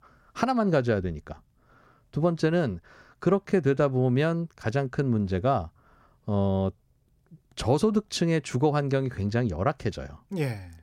하나만 가져야 되니까 두 번째는 그렇게 되다 보면 가장 큰 문제가 어~ 저소득층의 주거환경이 굉장히 열악해져요 예.